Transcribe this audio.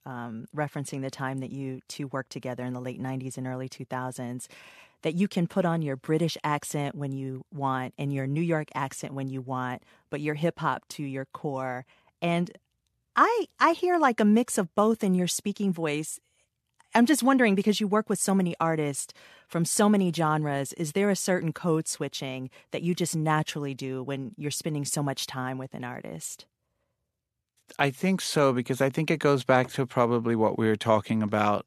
referencing the time that you two worked together in the late '90s and early 2000s, that you can put on your British accent when you want and your New York accent when you want, but your hip hop to your core, and I I hear like a mix of both in your speaking voice i'm just wondering because you work with so many artists from so many genres is there a certain code switching that you just naturally do when you're spending so much time with an artist i think so because i think it goes back to probably what we were talking about